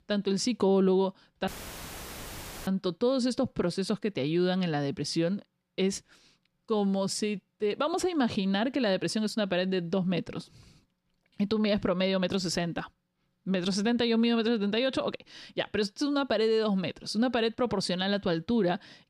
tanto el psicólogo tanto todos estos procesos que te ayudan en la depresión es como si te vamos a imaginar que la depresión es una pared de dos metros y tú mides promedio metro sesenta metro setenta yo mido metro setenta y okay. ya pero esto es una pared de dos metros es una pared proporcional a tu altura